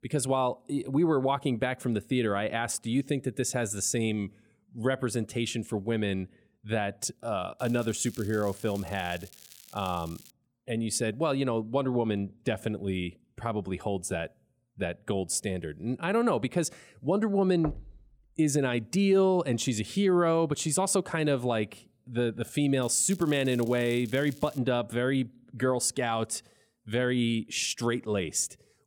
because while we were walking back from the theater, I asked, Do you think that this has the same representation for women that uh, another superhero film had? Um, and you said, Well, you know, Wonder Woman definitely probably holds that. That gold standard, and I don 't know because Wonder Woman is an ideal and she 's a hero, but she's also kind of like the the female Superman in a way, very buttoned up, very girl scout, very straight laced